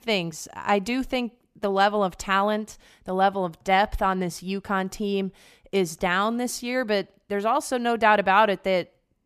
things i do think the level of talent the level of depth on this yukon team is down this year but there's also no doubt about it that